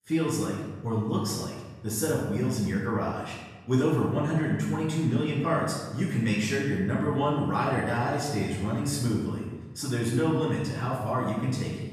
feels like, or looks like the set of wheels in your garage. With over 122 million parts, you can make sure your number one ride or die stays running smoothly, so there's no limit to how far you can take it.